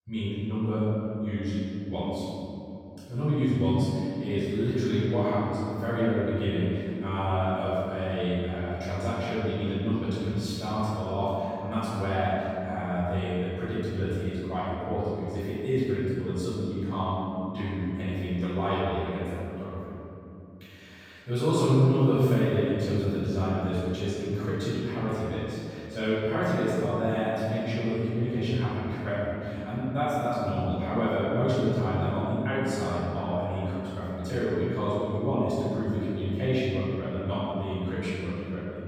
mean number used once. The number used once is literally what happens at the very, very beginning uh, of a uh, a transaction. You need a number to kind of start it all off, and that's where uh, the the predictability is quite important. Because if it is predictable, then suddenly you can't do anything reliably against that cryptography. There was also another failure in terms of the design of this, which is encrypted parity bits. So parity bits are there to make sure that the communication happened correctly. And that's that's normal. However, most of the time, they're on the outside of any cryptographic material because what you want is to prove the communication worked correctly, not that the encryption worked correctly.